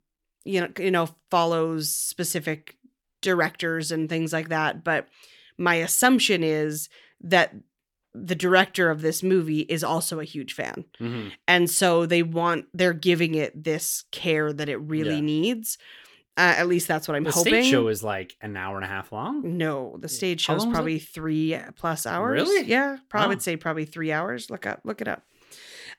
you know you know follows specific directors and things like that but my assumption is that the director of this movie is also a huge fan mm-hmm. and so they want they're giving it this care that it really yes. needs uh, at least that's what I'm the hoping. The stage show is like an hour and a half long. No, the stage yeah. show is probably three plus hours. Really? Yeah, probably oh. would say probably three hours. Look up, look it up.